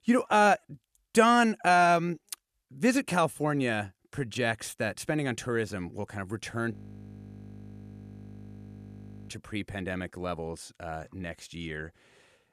you know, uh, don, um, visit california. Projects that spending on tourism will kind of return to pre pandemic levels uh, next year.